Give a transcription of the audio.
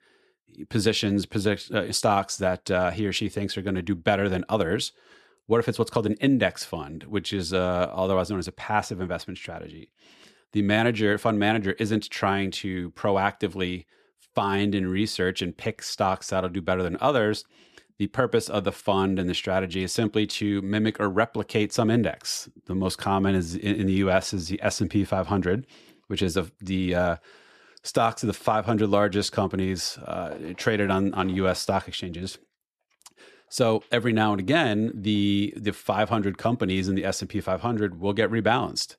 positions, posi- uh, stocks that uh, he or she thinks are going to do better than others. What if it's what's called an index fund, which is uh, otherwise known as a passive investment strategy. The manager fund manager isn't trying to proactively find and research and pick stocks that'll do better than others. The purpose of the fund and the strategy is simply to mimic or replicate some index. The most common is in, in the U.S. is the S and P 500, which is the, the uh, stocks of the 500 largest companies uh, traded on, on U.S. stock exchanges. So every now and again, the the 500 companies in the S and P 500 will get rebalanced,